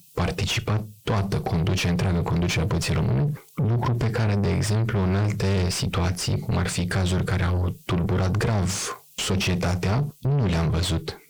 participat toată conducea, întreaga conducerea poeției române, lucru pe care, de exemplu, în alte situații, cum ar fi cazuri care au tulburat grav societatea, nu le-am văzut.